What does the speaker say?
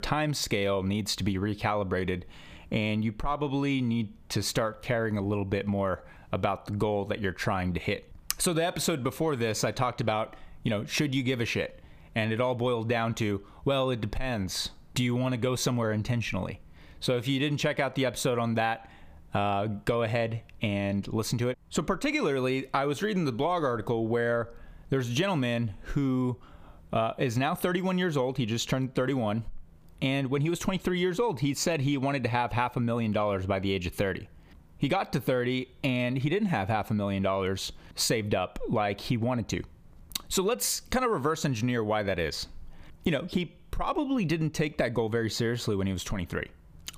time scale needs to be recalibrated and you probably need to start caring a little bit more about the goal that you're trying to hit. So, the episode before this, I talked about, you know, should you give a shit? And it all boiled down to, well, it depends. Do you want to go somewhere intentionally? So, if you didn't check out the episode on that, uh, go ahead and listen to it. So, particularly, I was reading the blog article where there's a gentleman who uh, is now 31 years old. He just turned 31. And when he was 23 years old, he said he wanted to have half a million dollars by the age of 30. He got to 30, and he didn't have half a million dollars saved up like he wanted to. So let's kind of reverse engineer why that is. You know, he probably didn't take that goal very seriously when he was 23,